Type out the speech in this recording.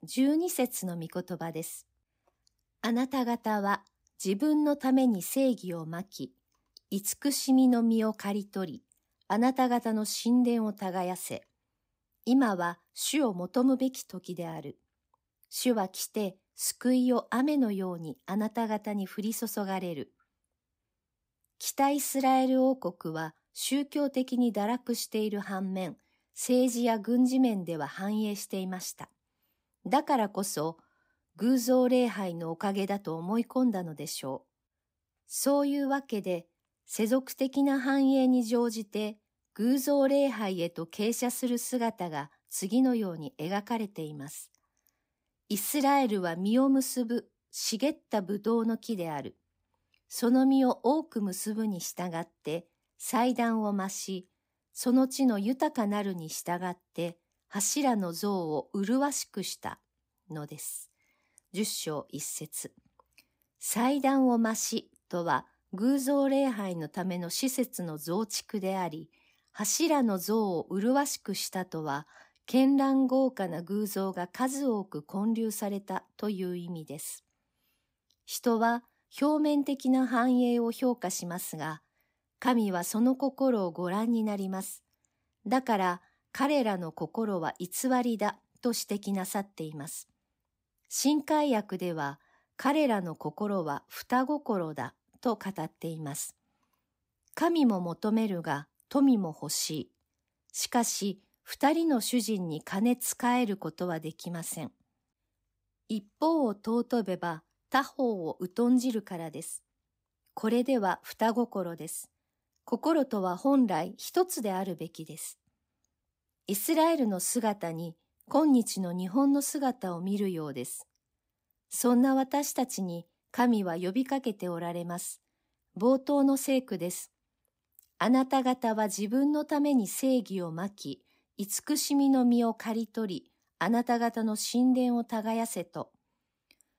十二節の御言葉です。あなた方は自分のために正義を巻き、慈しみの実を刈り取り、あなた方の神殿を耕せ、今は主を求むべき時である。主は来て、救いを雨のようにあなた方に降り注がれる。北イスラエル王国は宗教的に堕落している反面、政治や軍事面では繁栄していました。だからこそ、偶像礼拝のおかげだと思い込んだのでしょう。そういうわけで、世俗的な繁栄に乗じて、偶像礼拝へと傾斜する姿が次のように描かれています。イスラエルは実を結ぶ茂った葡萄の木である。その実を多く結ぶに従って祭壇を増し、その地の豊かなるに従って柱の像を麗しくしたのです。十章一節。祭壇を増しとは偶像礼拝のための施設の増築であり、柱の像を麗しくしたとは見乱豪華な偶像が数多く混流されたという意味です。人は表面的な繁栄を評価しますが、神はその心をご覧になります。だから彼らの心は偽りだと指摘なさっています。深海役では彼らの心は双心だと語っています。神も求めるが富も欲しい。しかし、二人の主人に金使えることはできません。一方を尊べば他方を疎んじるからです。これでは二心です。心とは本来一つであるべきです。イスラエルの姿に今日の日本の姿を見るようです。そんな私たちに神は呼びかけておられます。冒頭の聖句です。あなた方は自分のために正義を巻き、美しみの実を刈り取り、あなた方の神殿を耕せと